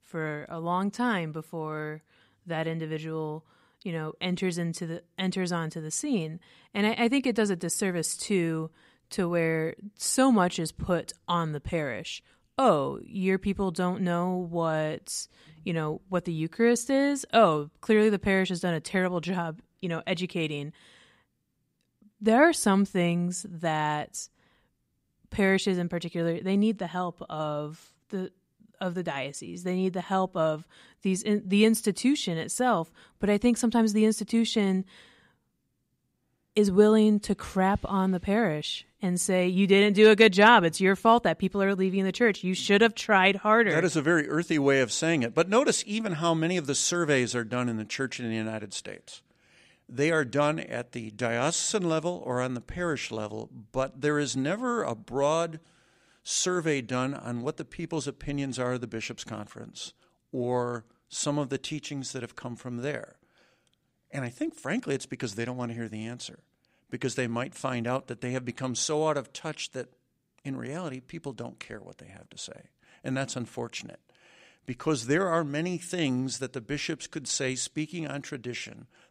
for a long time before that individual, you know, enters into the enters onto the scene. And I, I think it does a disservice too to where so much is put on the parish. Oh, your people don't know what you know, what the Eucharist is. Oh, clearly the parish has done a terrible job, you know, educating. There are some things that parishes in particular, they need the help of the, of the diocese. They need the help of these in, the institution itself, but I think sometimes the institution is willing to crap on the parish and say you didn't do a good job. It's your fault that people are leaving the church. you should have tried harder. That is a very earthy way of saying it. but notice even how many of the surveys are done in the church in the United States. They are done at the diocesan level or on the parish level, but there is never a broad survey done on what the people's opinions are of the bishops' conference or some of the teachings that have come from there. And I think, frankly, it's because they don't want to hear the answer, because they might find out that they have become so out of touch that in reality people don't care what they have to say. And that's unfortunate. Because there are many things that the bishops could say speaking on tradition